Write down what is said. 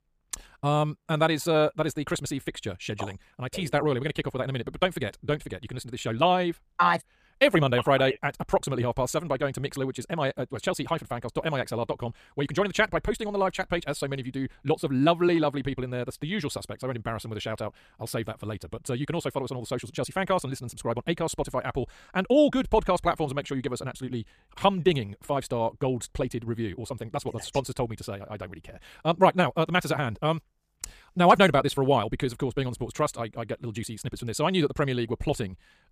um and that is uh that is the christmas eve fixture scheduling oh, and i teased hey. that royally we're going to kick off with that in a minute but but don't forget don't forget you can listen to this show live i've Every Monday and Friday at approximately half past seven by going to Mixler, which is M-I- uh, well, Chelsea-fancast.mixlr.com, where you can join in the chat by posting on the live chat page, as so many of you do. Lots of lovely, lovely people in there, the, the usual suspects. I won't embarrass them with a shout out. I'll save that for later. But uh, you can also follow us on all the socials at Chelsea Fancast and listen and subscribe on Acast, Spotify, Apple, and all good podcast platforms, and make sure you give us an absolutely Hum dinging five star gold plated review, or something that's what the sponsors told me to say. I, I don't really care. Um, right now, uh, the matters at hand. Um, now I've known about this for a while because, of course, being on the Sports Trust, I, I get little juicy snippets from this. So I knew that the Premier League were plotting